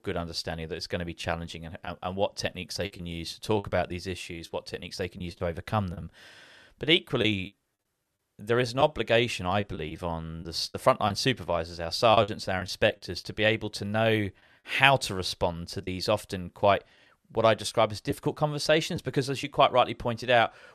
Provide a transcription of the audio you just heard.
good understanding that it's going to be challenging and, and what techniques they can use to talk about these issues what techniques they can use to overcome them but equally there is an obligation, I believe, on the, the frontline supervisors, our sergeants, and our inspectors, to be able to know how to respond to these often quite what I describe as difficult conversations. Because, as you quite rightly pointed out,